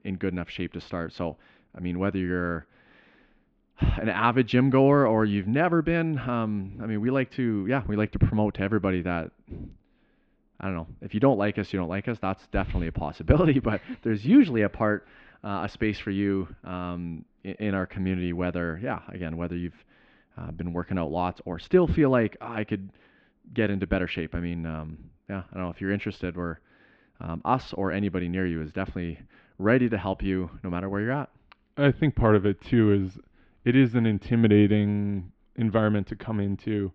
in good enough shape to start. So, I mean, whether you're an avid gym goer or you've never been, um, I mean, we like to, yeah, we like to promote to everybody that, I don't know if you don't like us, you don't like us. That's definitely a possibility, but there's usually a part, uh, a space for you, um, in our community, whether, yeah, again, whether you've uh, been working out lots or still feel like oh, I could get into better shape. I mean, um, yeah, I don't know if you're interested or, um, us or anybody near you is definitely ready to help you, no matter where you're at. I think part of it too is it is an intimidating environment to come into,